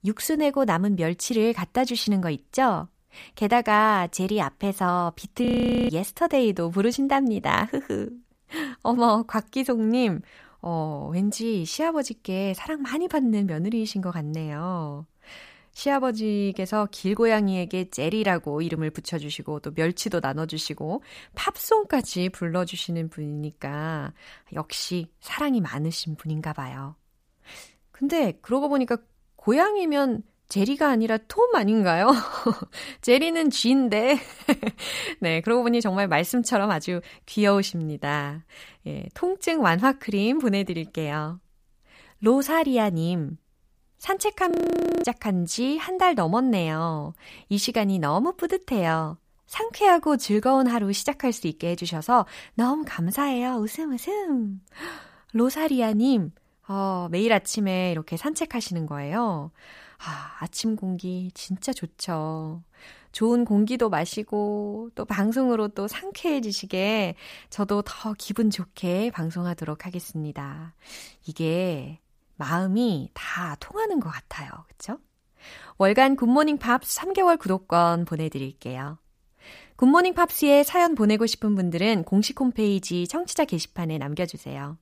육수 내고 남은 멸치를 갖다 주시는 거 있죠? 게다가 제리 앞에서 비틀즈의 예스터데이도 부르신답니다. 흐흐. 어머 곽기송님. 어, 왠지 시아버지께 사랑 많이 받는 며느리이신 것 같네요. 시아버지께서 길고양이에게 제리라고 이름을 붙여주시고 또 멸치도 나눠주시고 팝송까지 불러주시는 분이니까 역시 사랑이 많으신 분인가봐요. 근데 그러고 보니까 고양이면 제리가 아니라 톰 아닌가요? 제리는 쥐인데네 그러고 보니 정말 말씀처럼 아주 귀여우십니다. 예, 통증 완화 크림 보내드릴게요. 로사리아님 산책하며 시작한지 한달 넘었네요. 이 시간이 너무 뿌듯해요. 상쾌하고 즐거운 하루 시작할 수 있게 해주셔서 너무 감사해요. 웃음 웃음 로사리아님. 어, 매일 아침에 이렇게 산책하시는 거예요. 아, 아침 공기 진짜 좋죠. 좋은 공기도 마시고 또 방송으로 또 상쾌해지시게 저도 더 기분 좋게 방송하도록 하겠습니다. 이게 마음이 다 통하는 것 같아요. 그렇죠? 월간 굿모닝팝스 3개월 구독권 보내드릴게요. 굿모닝팝스의 사연 보내고 싶은 분들은 공식 홈페이지 청취자 게시판에 남겨주세요.